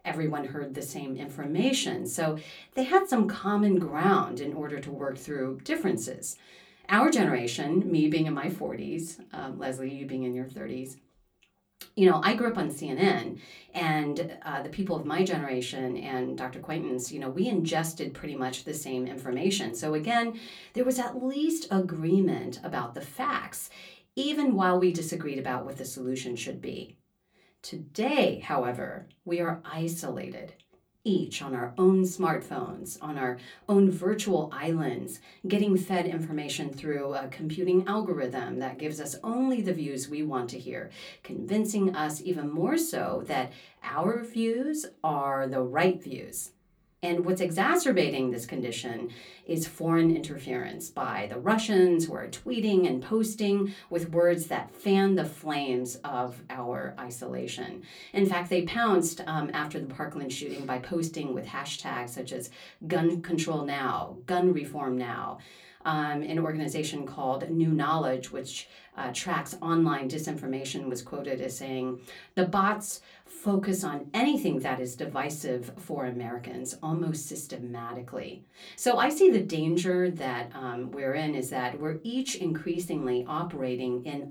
Everyone heard the same information, so they had some common ground in order to work through differences. Our generation, me being in my 40s, um, Leslie, you being in your 30s. You know, I grew up on CNN, and uh, the people of my generation and Dr. Quaintance, you know, we ingested pretty much the same information. So, again, there was at least agreement about the facts, even while we disagreed about what the solution should be. Today, however, we are isolated. Each on our own smartphones, on our own virtual islands, getting fed information through a computing algorithm that gives us only the views we want to hear, convincing us even more so that our views are the right views. And what's exacerbating this condition is foreign interference by the Russians who are tweeting and posting with words that fan the flames of our isolation. In fact, they pounced um, after the Parkland shooting by posting with hashtags such as gun control now, gun reform now. Um, an organization called New Knowledge, which uh, tracks online disinformation, was quoted as saying the bots focus on anything that is divisive for Americans. Almost systematically. So, I see the danger that um, we're in is that we're each increasingly operating in